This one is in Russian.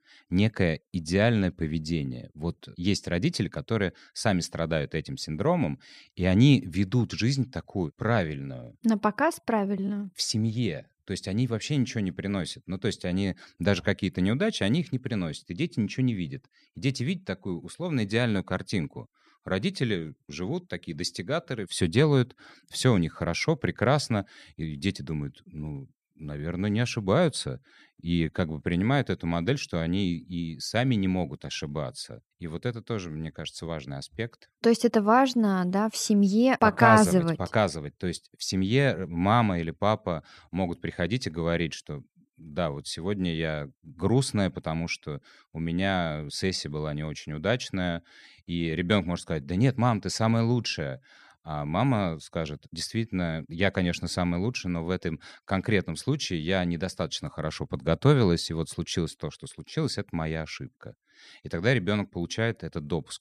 некое идеальное поведение. Вот есть родители, которые сами страдают этим синдромом, и они ведут жизнь такую правильную. На показ правильную. В семье. То есть они вообще ничего не приносят. Ну, то есть они даже какие-то неудачи, они их не приносят. И дети ничего не видят. И дети видят такую условно идеальную картинку. Родители живут, такие достигаторы, все делают, все у них хорошо, прекрасно. И дети думают, ну, наверное, не ошибаются. И как бы принимают эту модель, что они и сами не могут ошибаться. И вот это тоже, мне кажется, важный аспект. То есть это важно, да, в семье показывать. Показывать, показывать. То есть в семье мама или папа могут приходить и говорить, что да, вот сегодня я грустная, потому что у меня сессия была не очень удачная. И ребенок может сказать, да нет, мам, ты самая лучшая. А мама скажет, действительно, я, конечно, самый лучший, но в этом конкретном случае я недостаточно хорошо подготовилась, и вот случилось то, что случилось, это моя ошибка. И тогда ребенок получает этот